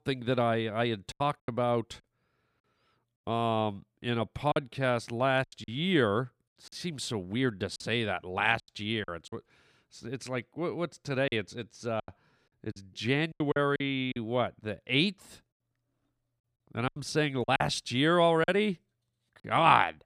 that I, I had talked about, um, in a podcast last year. Seems so weird to say that last year. It's what, it's like what, what's today? It's it's uh, it's January what the eighth, and I'm saying last year already. God